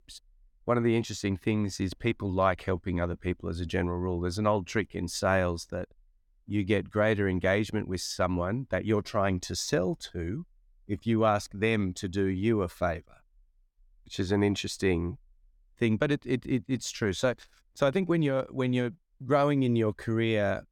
One of the interesting things is people like helping other people as a general rule. There's an old trick in sales that you get greater engagement with someone that you're trying to sell to if you ask them to do you a favour, which is an interesting thing. But it, it it it's true. So so I think when you're when you're growing in your career